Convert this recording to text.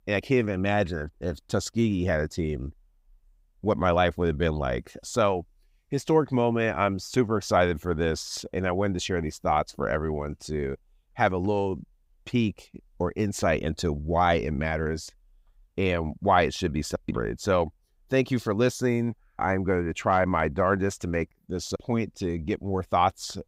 and i can't even imagine if tuskegee had a team what my life would have been like so Historic moment. I'm super excited for this. And I wanted to share these thoughts for everyone to have a little peek or insight into why it matters and why it should be celebrated. So thank you for listening. I'm going to try my darndest to make this a point to get more thoughts